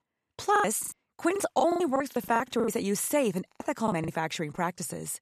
Plus, Quince only works with factories that use safe and ethical manufacturing practices